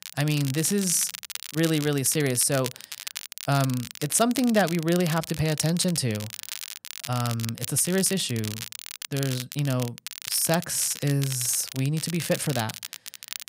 I mean, this is really, really serious. So, um, it's something that we really have to pay attention to. Um, it's a serious issue. There's, you know, sex is, we need to be fit for that.